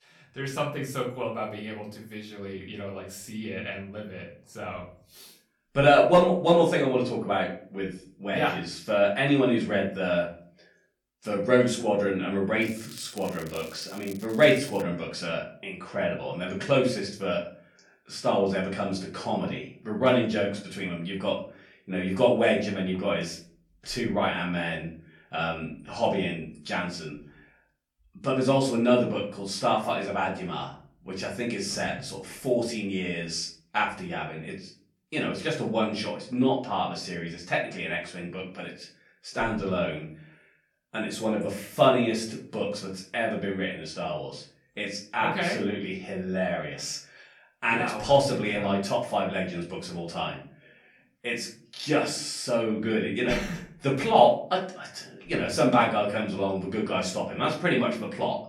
there's something so cool about being able to visually you know like see it and live it so but uh one one more thing i want to talk about with wedge yeah. is for anyone who's read the the rose squadron and the wraith squadron books i mean the wraith squadron books are incredible and they're the closest that Star Wars ever comes to comedy. The running jokes between them. You've got, you know, you've got Wedge and then you've got his two right hand men, um, Hobby and Jansen. But there's also another book called Starfighters of Adjumar, which I think is set okay. sort of 14 years after Yavin. It's, you know, it's just a one shot. It's not part of a series. It's technically an X Wing book, but it's stands alone. And it's one of the funniest books that's ever been written in Star Wars. It's absolutely okay. hilarious. And yeah, it's possibly yeah. in my top five legends books of all time. It's just so good. You know, the plot. I, I, you know, some bad guy comes along, the good guys stop him. That's pretty much the plot.